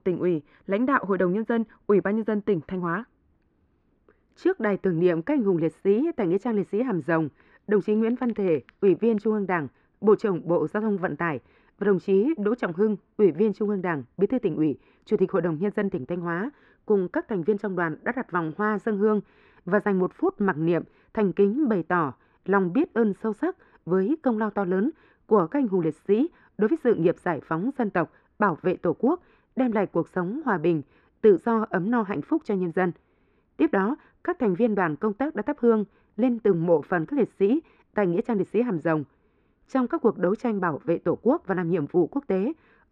tỉnh ủy, lãnh đạo Hội đồng Nhân dân, Ủy ban Nhân dân tỉnh Thanh Hóa. Trước đài tưởng niệm các anh hùng liệt sĩ tại Nghĩa trang liệt sĩ Hàm Rồng, đồng chí Nguyễn Văn Thể, Ủy viên Trung ương Đảng, Bộ trưởng Bộ Giao thông Vận tải và đồng chí Đỗ Trọng Hưng, Ủy viên Trung ương Đảng, Bí thư tỉnh ủy, Chủ tịch Hội đồng Nhân dân tỉnh Thanh Hóa cùng các thành viên trong đoàn đã đặt vòng hoa dân hương và dành một phút mặc niệm thành kính bày tỏ lòng biết ơn sâu sắc với công lao to lớn của các anh hùng liệt sĩ đối với sự nghiệp giải phóng dân tộc, bảo vệ tổ quốc, đem lại cuộc sống hòa bình, tự do ấm no hạnh phúc cho nhân dân. Tiếp đó, các thành viên đoàn công tác đã thắp hương lên từng mộ phần các liệt sĩ tại nghĩa trang liệt sĩ Hàm Rồng. Trong các cuộc đấu tranh bảo vệ tổ quốc và làm nhiệm vụ quốc tế